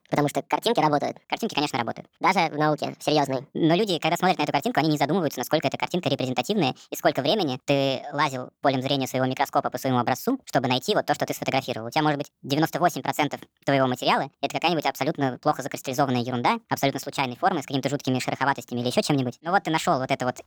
Потому что картинки работают. Картинки, конечно, работают. Даже в науке, в серьезной. Но люди, когда смотрят на эту картинку, они не задумываются, насколько эта картинка репрезентативная и сколько времени ты лазил полем зрения своего микроскопа по своему образцу, чтобы найти вот то, что ты сфотографировал. У тебя, может быть, 98% твоего материала, это какая-нибудь абсолютно плохо закристаллизованная ерунда, абсолютно случайной формы, с какими-то жуткими шероховатостями или еще чем-нибудь. Но вот ты нашел вот это вот